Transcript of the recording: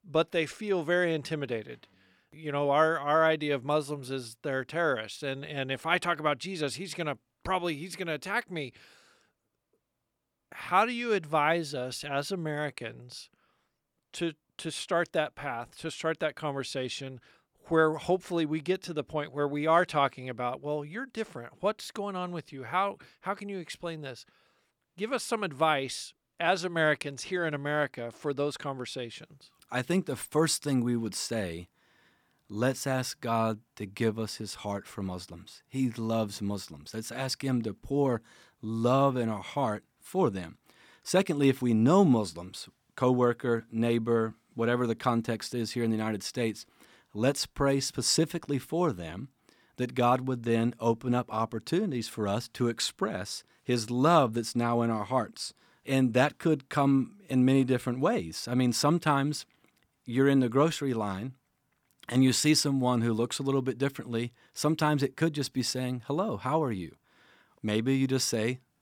but they feel very intimidated. You know, our our idea of Muslims is they're terrorists, and and if I talk about Jesus, he's gonna probably he's gonna attack me. How do you advise us as Americans to to start that path, to start that conversation? where hopefully we get to the point where we are talking about well you're different what's going on with you how, how can you explain this give us some advice as americans here in america for those conversations i think the first thing we would say let's ask god to give us his heart for muslims he loves muslims let's ask him to pour love in our heart for them secondly if we know muslims coworker neighbor whatever the context is here in the united states let's pray specifically for them that god would then open up opportunities for us to express his love that's now in our hearts and that could come in many different ways i mean sometimes you're in the grocery line and you see someone who looks a little bit differently sometimes it could just be saying hello how are you maybe you just say